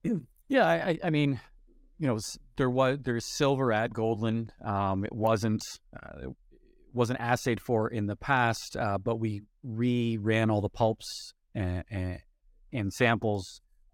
Yeah, I, I mean, you know, there was there's silver at Goldland. Um, it wasn't uh, it wasn't assayed for in the past, uh, but we re-ran all the pulps and, and, and samples